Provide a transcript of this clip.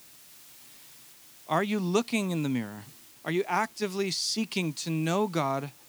Are you looking in the mirror? Are you actively seeking to know God